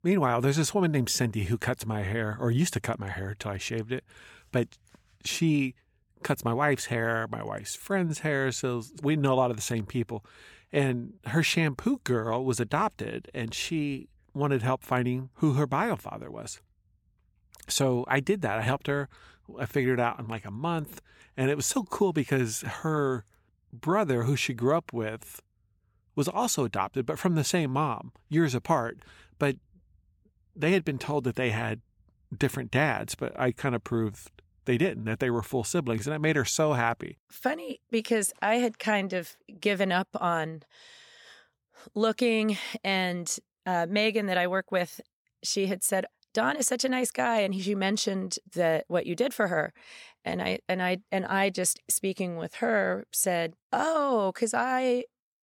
Meanwhile, there's this woman named Cindy who cuts my hair, or used to cut my hair until I shaved it. But she cuts my wife's hair, my wife's friend's hair. So we know a lot of the same people. And her shampoo girl was adopted, and she wanted help finding who her biofather was. So I did that. I helped her. I figured it out in like a month. And it was so cool because her brother, who she grew up with, was also adopted, but from the same mom, years apart. But they had been told that they had different dads, but I kind of proved they didn't, that they were full siblings. And it made her so happy. Funny because I had kind of given up on looking. And uh, Megan, that I work with, she had said, Don is such a nice guy, and she he mentioned that what you did for her. And I, and I, and I just speaking with her said, Oh, because I